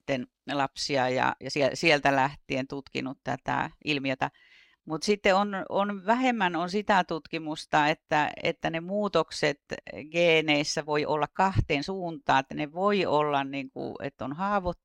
lapsia ja, ja sieltä lähtien tutkinut tätä ilmiötä, mutta sitten on, on vähemmän on sitä tutkimusta, että, että ne muutokset geeneissä voi olla kahteen suuntaan. Että ne voi olla, niinku, että on